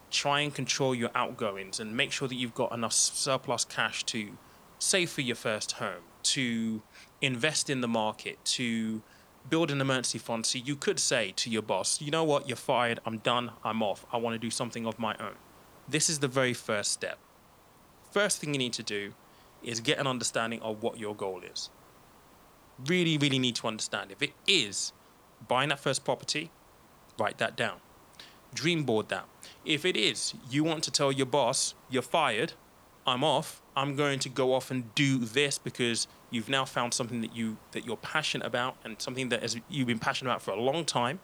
Try and control your outgoings and make sure that you've got enough surplus cash to save for your first home, to invest in the market, to build an emergency fund. So you could say to your boss, you know what, you're fired, I'm done, I'm off. I want to do something of my own. This is the very first step. First thing you need to do is get an understanding of what your goal is. Really, really need to understand. If it is buying that first property, write that down dream board that if it is you want to tell your boss you're fired i'm off i'm going to go off and do this because you've now found something that you that you're passionate about and something that has you've been passionate about for a long time